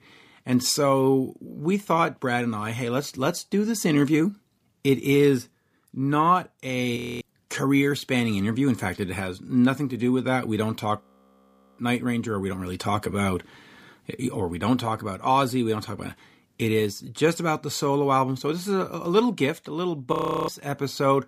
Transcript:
And so we thought, Brad and I, hey, let's let's do this interview. It is not a career-spanning interview. In fact, it has nothing to do with that. We don't talk Night Ranger, or we don't really talk about or we don't talk about Aussie. We don't talk about it is just about the solo album. So, this is a, a little gift, a little bonus episode